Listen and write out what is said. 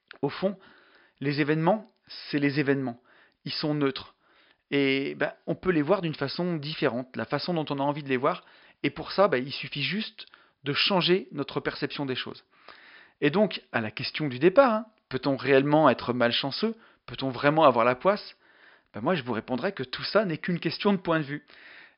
Au fond, les événements, c'est les événements. Ils sont neutres. Et bah, on peut les voir d'une façon différente, la façon dont on a envie de les voir. Et pour ça, bah, il suffit juste de changer notre perception des choses. Et donc, à la question du départ. Hein, Peut-on réellement être malchanceux Peut-on vraiment avoir la poisse Ben moi je vous répondrai que tout ça n'est qu'une question de point de vue.